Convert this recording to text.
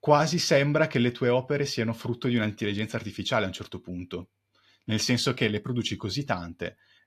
quasi sembra che le tue opere siano frutto di un'intelligenza artificiale a un certo punto, nel senso che le produci così tante,